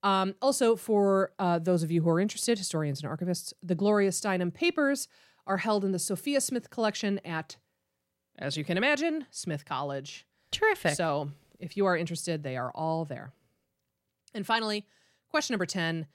Um, also for uh, those of you who are interested, historians and archivists, the Gloria Steinem papers are held in the Sophia Smith Collection at. As you can imagine, Smith College. Terrific. So, if you are interested, they are all there. And finally, question number 10